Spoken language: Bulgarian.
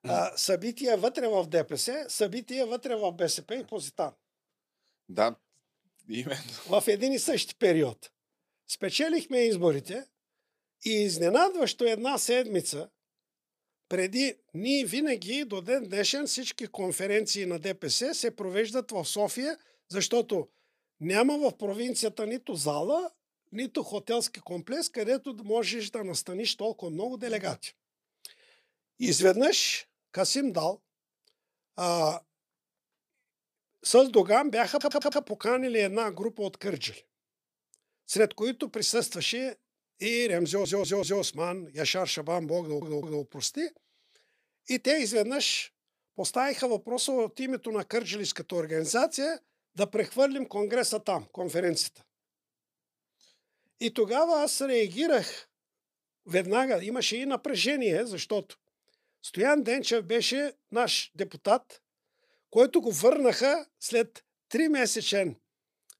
а, събития вътре в ДПС, събития вътре в БСП и позитан. Да. Именно. В един и същ период. Спечелихме изборите, и изненадващо една седмица преди ни винаги до ден днешен всички конференции на ДПС се провеждат в София, защото няма в провинцията нито зала, нито хотелски комплекс, където можеш да настаниш толкова много делегати. Изведнъж Касим Дал с Доган бяха поканили една група от кърджели, сред които присъстваше и Ремзи Осман, Яшар Шабан, Бог да опрости. И те изведнъж поставиха въпроса от името на Кърджилиската организация да прехвърлим конгреса там, конференцията. И тогава аз реагирах веднага. Имаше и напрежение, защото Стоян Денчев беше наш депутат, който го върнаха след 3-месечен